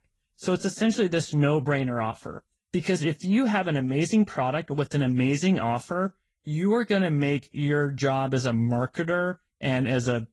So it's essentially this no brainer offer. Because if you have an amazing product with an amazing offer, you are going to make your job as a marketer and as a